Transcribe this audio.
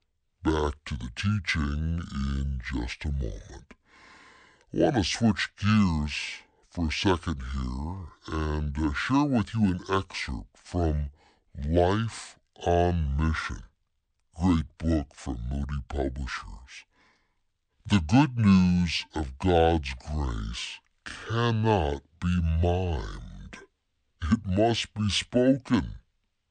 back to the teaching in just a moment. I want to switch gears for a second here and share with you an excerpt from Life on Mission, a great book from Moody Publishers. The good news of god's grace cannot be mimed. It must be spoken.